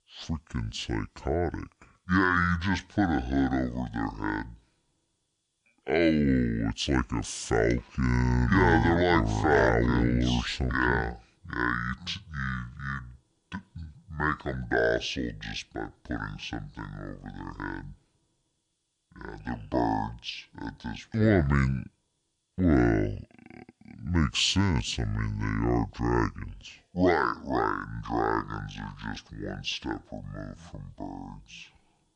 freaking psychotic yeah you just put a hood over their head oh, it's like a falcon. yeah, or, they're like or, an owl or something. yeah, yeah. you t- you, you t- make them docile just by putting something over their head. yeah, they're birds at this point. well, i mean, well, it makes sense. i mean, they are dragons. right, right. and dragons are just one step removed from birds.